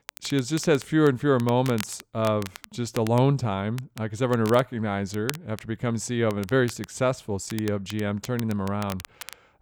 She is, just has fewer and fewer moments of just alone time because uh, everyone will recognize her after becoming CEO of a very successful CEO of GM, turning them around.